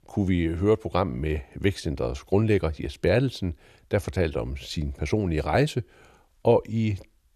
kunne vi høre et program med vækstcenteredes grundlægger Jesper Adelsen, der fortalte om sin personlige rejse. Og i